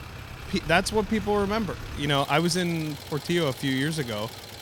that's what people remember, you know. I was in Portillo a few years ago,